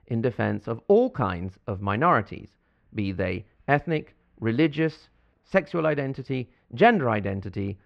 in defence of all kinds of minorities, be they ethnic, religious, sexual identity, gender identity